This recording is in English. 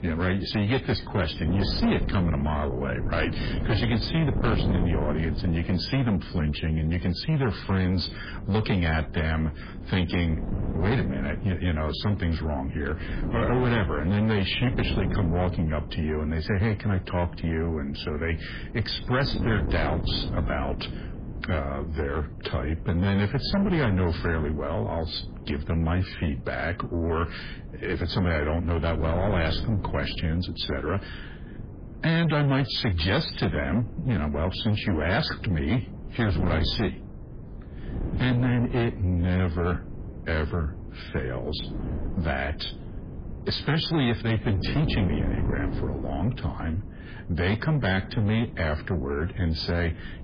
you know, right. So you get this question. You see it coming a mile away, right? Because you can see the person in the audience, and you can see them flinching, and you can see their friends looking at them, thinking, oh, "Wait a minute, you, you know something's wrong here," or, or whatever. And then they sheepishly come walking up to you and they say, "Hey, can I talk to you?" And so they express their doubts about uh, their type. And then if it's somebody I know fairly well, I'll give them my feedback or if it's somebody I don't know that well I'll ask them questions etc and I might suggest to them you know well since you asked me here's what I see and then it never ever fails that especially if they've been teaching the enneagram for a long time they come back to me afterward and say